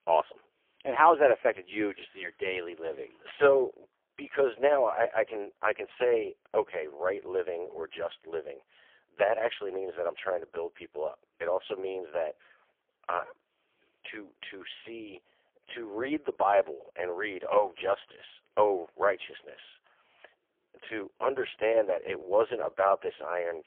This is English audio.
awesome. And how has that affected you just in your daily living? So because now I, I can I can say, okay, right living or just living. That actually means that I'm trying to build people up. It also means that uh, to, to see, to read the Bible and read, oh, justice, oh, righteousness, to understand that it wasn't about this iron